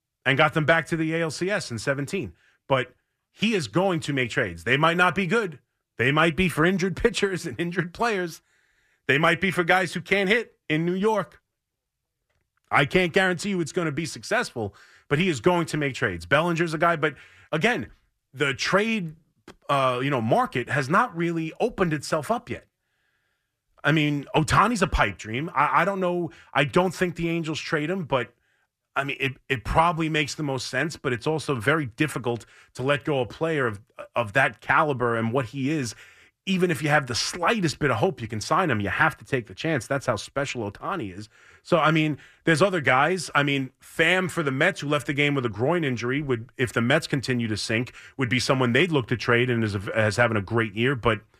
and got them back to the ALCS in seventeen. But he is going to make trades. They might not be good. They might be for injured pitchers and injured players. They might be for guys who can't hit in New York. I can't guarantee you it's going to be successful, but he is going to make trades. Bellinger's a guy, but again, the trade uh, you know market has not really opened itself up yet. I mean, Otani's a pipe dream. I, I don't know. I don't think the Angels trade him, but i mean it, it probably makes the most sense but it's also very difficult to let go a player of of that caliber and what he is even if you have the slightest bit of hope you can sign him you have to take the chance that's how special otani is so i mean there's other guys i mean fam for the mets who left the game with a groin injury would if the mets continue to sink would be someone they'd look to trade and is, a, is having a great year but